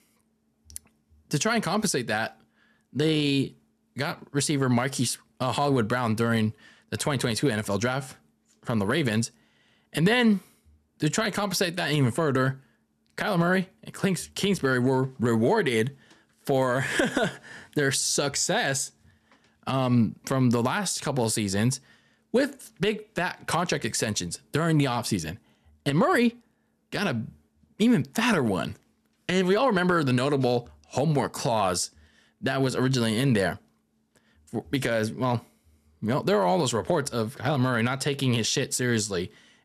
to try and compensate that, they got receiver Marquis uh, Hollywood Brown during the 2022 NFL Draft from the Ravens, and then to try and compensate that even further. Kyler Murray and Kingsbury were rewarded for their success um, from the last couple of seasons with big fat contract extensions during the offseason. And Murray got a even fatter one. And we all remember the notable homework clause that was originally in there. For, because, well, you know there are all those reports of Kyler Murray not taking his shit seriously